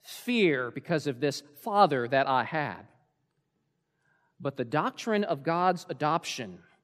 fear because of this father that I had. But the doctrine of God's adoption